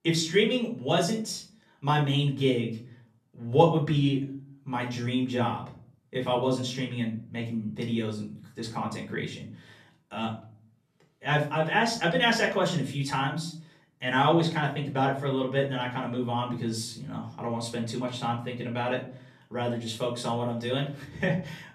if streaming wasn't my main gig, what would be my dream job if I wasn't streaming and making videos and this content creation? Uh, I've, I've asked I've been asked that question a few times, and I always kind of think about it for a little bit, and then I kind of move on because you know I don't want to spend too much time thinking about it. I'd rather, just focus on what I'm doing,